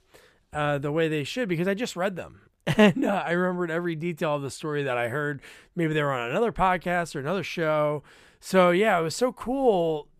uh, the way they should because I just read them and uh, I remembered every detail of the story that I heard. Maybe they were on another podcast or another show. So yeah, it was so cool.